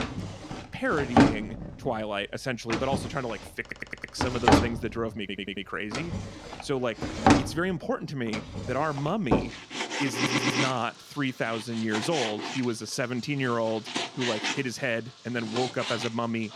parodying twilight essentially but also trying to like fix some of those things that drove me crazy so like it's very important to me that our mummy is not 3,000 years old he was a 17 year old who like hit his head and then woke up as a mummy